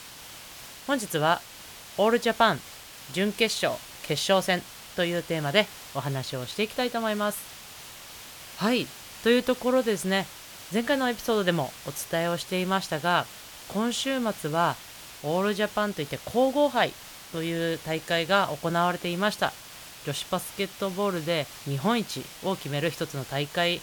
。本日は、オールジャパン準決勝決勝戦というテーマでお話をしていきたいと思います。はい。というところで,ですね、前回のエピソードでもお伝えをしていましたが、今週末はオールジャパンといって皇后杯という大会が行われていました。女子バスケットボールで日本一を決める一つの大会